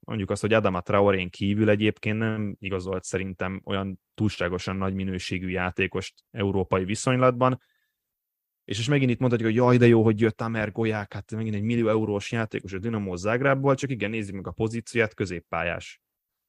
mondjuk azt, hogy Adam Traorén kívül egyébként nem igazolt szerintem olyan túlságosan nagy minőségű játékost európai viszonylatban. És most megint itt mondhatjuk, hogy jaj, de jó, hogy jött Amer Goyák, hát megint egy millió eurós játékos a Dynamo Zágrából, csak igen, nézzük meg a pozíciát, középpályás.